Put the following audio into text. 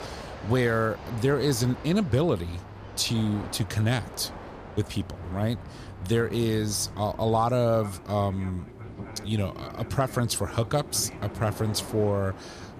where there is an inability to to connect with people right there is a, a lot of um you know, a preference for hookups, a preference for